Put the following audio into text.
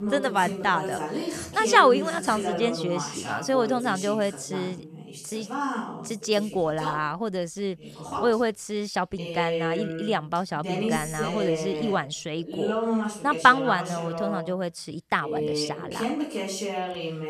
真的蛮大的。那下午因为要长时间学习嘛，所以我通常就会吃吃吃坚果啦，或者是我也会吃小饼干啊，一一两包小饼干啊，或者是一碗水果。那傍晚呢，我通常就会吃一大碗的沙拉